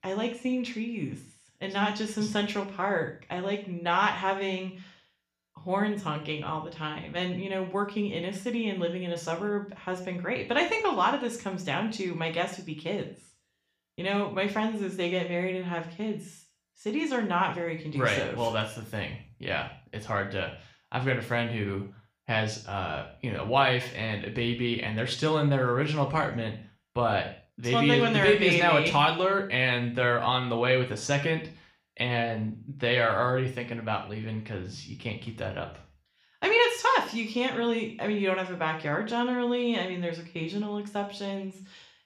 i like seeing trees and not just in central park i like not having horns honking all the time. And, you know, working in a city and living in a suburb has been great. But I think a lot of this comes down to my guess would be kids. You know, my friends as they get married and have kids. Cities are not very conducive. Right. Well that's the thing. Yeah. It's hard to I've got a friend who has uh you know a wife and a baby and they're still in their original apartment, but it's baby one thing is, when the baby, baby is now a toddler and they're on the way with a second and they are already thinking about leaving cuz you can't keep that up. I mean, it's tough. You can't really, I mean, you don't have a backyard generally. I mean, there's occasional exceptions.